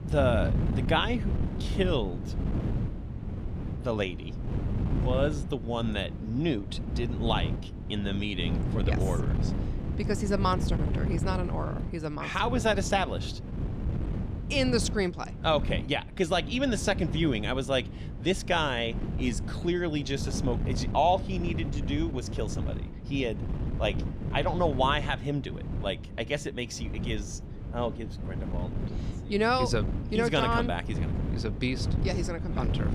The the guy who killed the lady was the one that Newt didn't like in the meeting for the yes. orers. Because he's a monster hunter. He's not an aura, he's a monster hunter. How is hunter. that established? In the screenplay, okay, yeah, because like even the second viewing, I was like, this guy is clearly just a smoke. It's, all he needed to do was kill somebody. He had like I don't know why have him do it. Like I guess it makes you. It gives oh, it gives Grindelwald. Agency. You know, he's a you he's know, gonna John, come back. He's gonna come back. He's a beast. Yeah, he's gonna come. Back. Hunter